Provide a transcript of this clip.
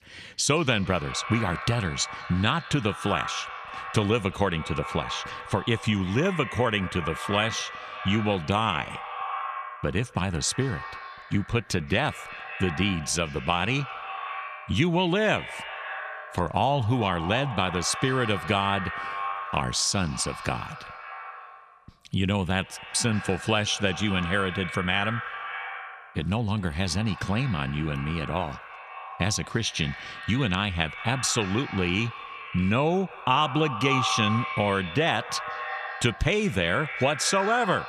So then, brothers, we are debtors not to the flesh to live according to the flesh. For if you live according to the flesh, you will die. But if by the Spirit you put to death the deeds of the body, you will live. For all who are led by the Spirit of God are sons of God. You know that sinful flesh that you inherited from Adam? It no longer has any claim on you and me at all. As a Christian, you and I have absolutely no obligation or debt to pay there whatsoever,